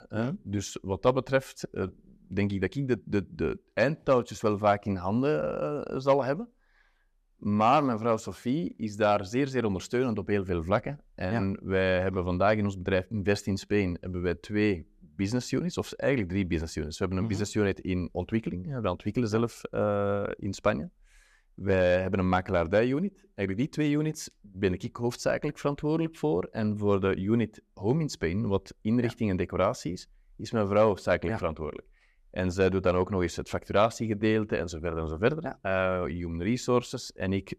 Hè? Dus wat dat betreft. Uh, denk ik dat ik de, de, de eindtoutjes wel vaak in handen uh, zal hebben. Maar mevrouw Sophie is daar zeer, zeer ondersteunend op heel veel vlakken. En ja. wij hebben vandaag in ons bedrijf Invest in Spain, hebben wij twee business units, of eigenlijk drie business units. We hebben een mm-hmm. business unit in ontwikkeling, ja, we ontwikkelen zelf uh, in Spanje. Wij hebben een makelaardij unit. Eigenlijk die twee units ben ik hoofdzakelijk verantwoordelijk voor. En voor de unit Home in Spain, wat inrichting ja. en decoratie is, is mijn vrouw zakelijk ja. verantwoordelijk. En zij doet dan ook nog eens het facturatiegedeelte, enzovoort, enzovoort. Ja. Uh, human resources. En ik